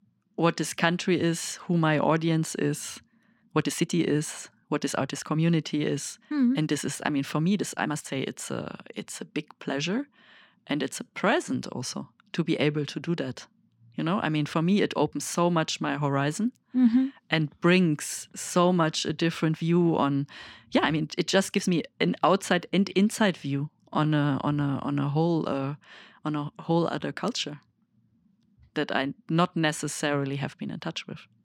what this country is, who my audience is, what this city is, what this artist community is. Mm-hmm. And this is I mean for me, this I must say it's a, it's a big pleasure, and it's a present also to be able to do that. You know, I mean, for me, it opens so much my horizon mm-hmm. and brings so much a different view on. Yeah, I mean, it just gives me an outside and inside view on a on a on a whole uh, on a whole other culture that I not necessarily have been in touch with